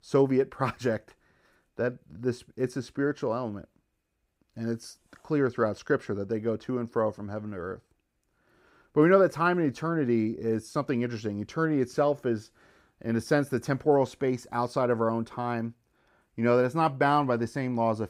soviet project, that this, it's a spiritual element. and it's clear throughout scripture that they go to and fro from heaven to earth. but we know that time and eternity is something interesting. eternity itself is, in a sense, the temporal space outside of our own time. you know that it's not bound by the same laws of